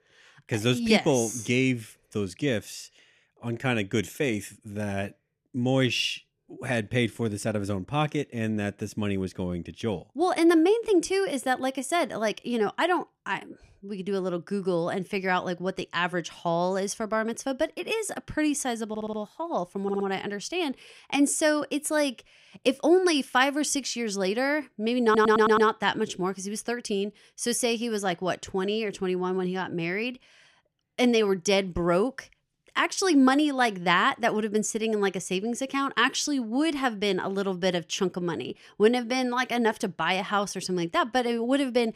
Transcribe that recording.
Because those uh, yes. people gave those gifts on kind of good faith that Moish had paid for this out of his own pocket and that this money was going to Joel. Well, and the main thing too is that like I said, like you know, I don't I we could do a little Google and figure out like what the average haul is for bar mitzvah, but it is a pretty sizable haul from what I understand. And so it's like if only 5 or 6 years later, maybe not that much more because he was 13, so say he was like what 20 or 21 when he got married and they were dead broke. Actually, money like that—that that would have been sitting in like a savings account—actually would have been a little bit of chunk of money. Wouldn't have been like enough to buy a house or something like that, but it would have been